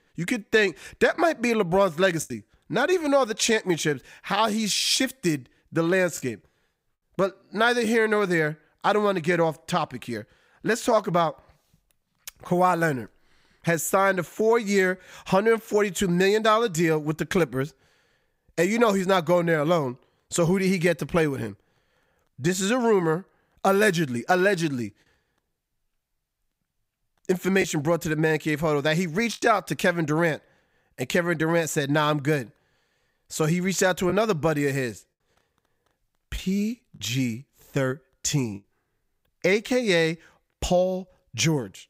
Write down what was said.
You could think that might be LeBron's legacy, not even all the championships, how he's shifted the landscape. But neither here nor there. I don't want to get off topic here. Let's talk about Kawhi Leonard. Has signed a four year, $142 million deal with the Clippers. And you know he's not going there alone. So who did he get to play with him? This is a rumor, allegedly, allegedly. Information brought to the Man Cave Hotel that he reached out to Kevin Durant. And Kevin Durant said, Nah, I'm good. So he reached out to another buddy of his, PG13, AKA Paul George.